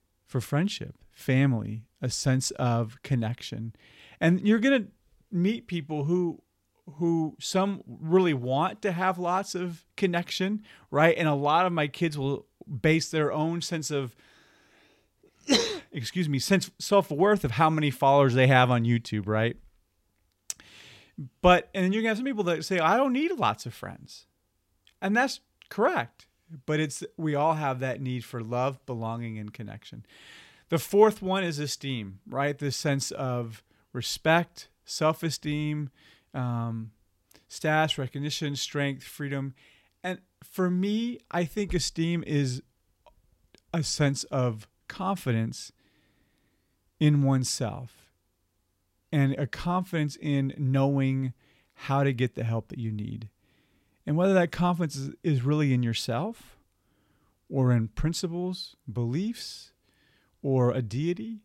for friendship family a sense of connection and you're going to meet people who who some really want to have lots of connection right and a lot of my kids will base their own sense of Excuse me. Sense self worth of how many followers they have on YouTube, right? But and you can have some people that say I don't need lots of friends, and that's correct. But it's we all have that need for love, belonging, and connection. The fourth one is esteem, right? The sense of respect, self esteem, um, status, recognition, strength, freedom. And for me, I think esteem is a sense of confidence. In oneself, and a confidence in knowing how to get the help that you need. And whether that confidence is, is really in yourself or in principles, beliefs, or a deity,